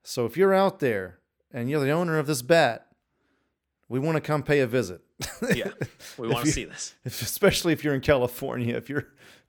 So if you're out there and you're the owner of this bat, we want to come pay a visit. yeah. We want to see this. If, especially if you're in California, if you're